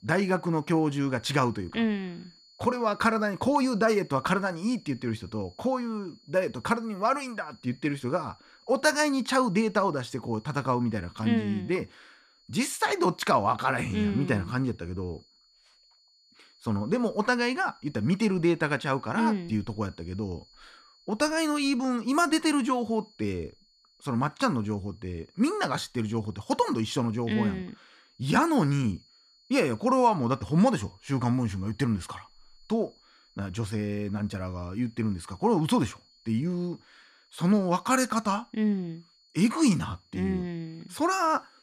大学の教授が違うというか、うん、これは体にこういうダイエットは体にいいって言ってる人とこういうダイエットは体に悪いんだって言ってる人がお互いにちゃうデータを出してこう戦うみたいな感じで。うん実際どっちかは分からへんや、うんみたいな感じやったけどそのでもお互いが言った見てるデータがちゃうからっていうとこやったけど、うん、お互いの言い分今出てる情報ってそのまっちゃんの情報ってみんなが知ってる情報ってほとんど一緒の情報やん、うん、いやのにいやいやこれはもうだってほんまでしょ「週刊文春」が言ってるんですからとな女性なんちゃらが言ってるんですかこれは嘘でしょっていうその分かれ方、うん、えぐいなっていう。うん、そら